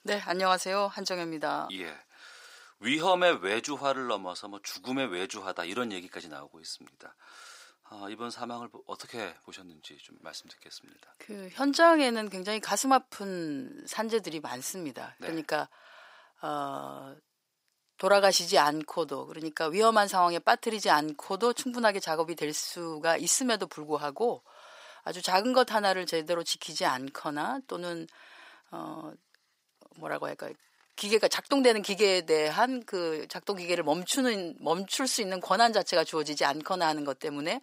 네. 안녕하세요. 한정혜입니다. 예, 위험의 외주화를 넘어서 뭐 죽음의 외주화다 이런 얘기까지 나오고 있습니다. 어, 이번 사망을 어떻게 보셨는지 좀 말씀 듣겠습니다. 그 현장에는 굉장히 가슴 아픈 산재들이 많습니다. 그러니까... 네. 어... 돌아가시지 않고도, 그러니까 위험한 상황에 빠뜨리지 않고도 충분하게 작업이 될 수가 있음에도 불구하고 아주 작은 것 하나를 제대로 지키지 않거나 또는, 어, 뭐라고 할까요? 기계가 작동되는 기계에 대한 그 작동 기계를 멈추는, 멈출 수 있는 권한 자체가 주어지지 않거나 하는 것 때문에